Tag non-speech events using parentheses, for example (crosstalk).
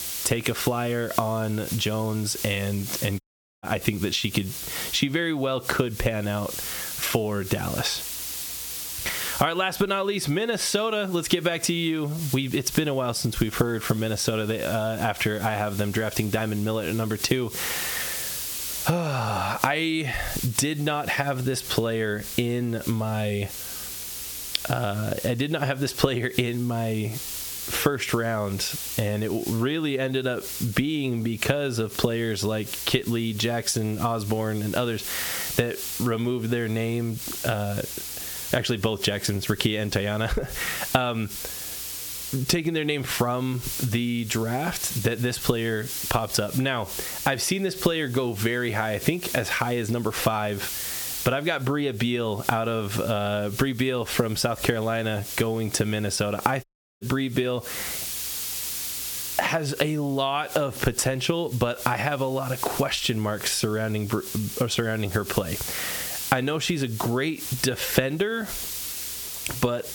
take a flyer on Jones and and that I think that she could she very well could pan out for Dallas. All right, last but not least, Minnesota. Let's get back to you. We it's been a while since we've heard from Minnesota. That, uh, after I have them drafting Diamond Miller at number two, oh, I did not have this player in my. Uh, I did not have this player in my first round and it really ended up being because of players like kitley jackson osborne and others that removed their name uh, actually both jackson's rika and tayana (laughs) um, taking their name from the draft that this player popped up now i've seen this player go very high i think as high as number five but i've got bria beal out of uh, bria beal from south carolina going to minnesota i that bria beal has a lot of potential but i have a lot of question marks surrounding or surrounding her play i know she's a great defender but